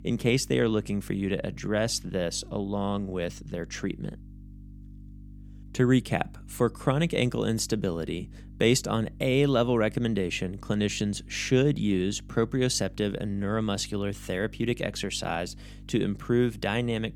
in case they are looking for you to address this along with their treatment. To recap, for chronic ankle instability, based on A level recommendation, clinicians should use proprioceptive and neuromuscular therapeutic exercise to improve dynamic